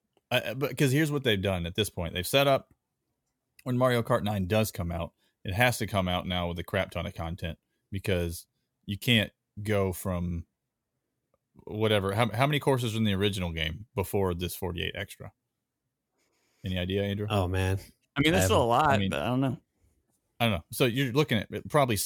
I, but because here's what they've done at this point: they've set up when Mario Kart Nine does come out. It has to come out now with a crap ton of content because you can't go from whatever. How, how many courses in the original game before this 48 extra? Any idea, Andrew? Oh, man. I mean, that's a lot, I mean, but I don't know. I don't know. So you're looking at probably